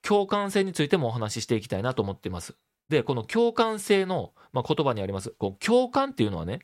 共感性についてもお話ししていきたいなと思っています。でこの共感性の、まあ、言葉にありますこ共感っていうのはね